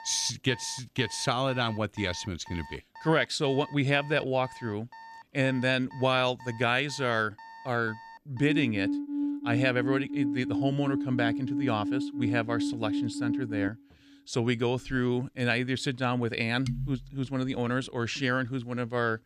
get get solid on what the estimate's going to be. Correct. So what we have that walkthrough, and then while the guys are are bidding it, I have everybody the, the homeowner come back into the office. We have our selection center there, so we go through and I either sit down with Anne, who's, who's one of the owners, or Sharon, who's one of our.